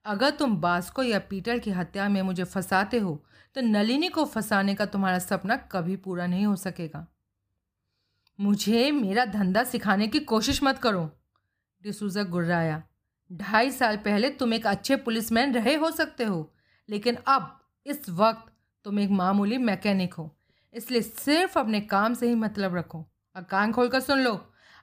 अगर तुम बास्को या पीटर की हत्या में मुझे फंसाते हो तो नलिनी को फंसाने का तुम्हारा सपना कभी पूरा नहीं हो सकेगा मुझे मेरा धंधा सिखाने की कोशिश मत करो डिसूजक गुर्राया ढाई साल पहले तुम एक अच्छे पुलिसमैन रहे हो सकते हो लेकिन अब इस वक्त तुम एक मामूली मैकेनिक हो इसलिए सिर्फ अपने काम से ही मतलब रखो अ काम खोलकर सुन लो